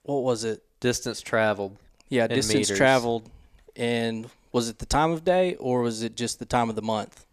what was it distance traveled yeah distance meters. traveled and was it the time of day or was it just the time of the month